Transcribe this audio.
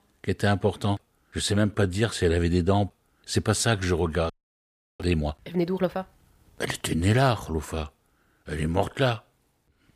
qui était important. Je sais même pas dire si elle avait des dents. C'est pas ça que je regardais moi. Elle venait Rolofa Elle était née là, Rolofa. Elle est morte là.